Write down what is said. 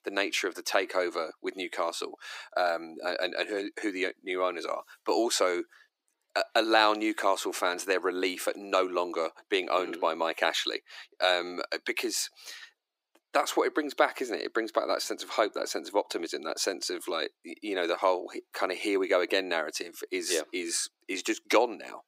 the nature of the takeover with Newcastle um, and, and who, who the new owners are, but also allow Newcastle fans their relief at no longer being owned mm-hmm. by Mike Ashley. Um, because. That's what it brings back, isn't it? It brings back that sense of hope, that sense of optimism, that sense of like, you know, the whole kind of here we go again narrative is yeah. is is just gone now.